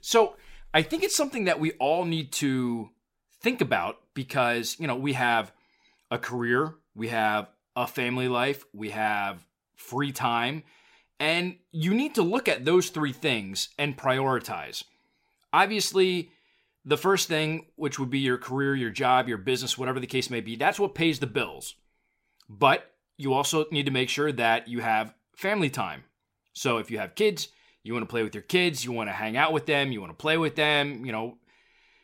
So I think it's something that we all need to think about because you know we have a career, we have a family life, we have free time, and you need to look at those three things and prioritize. Obviously, the first thing, which would be your career, your job, your business, whatever the case may be, that's what pays the bills. But you also need to make sure that you have family time so if you have kids you want to play with your kids you want to hang out with them you want to play with them you know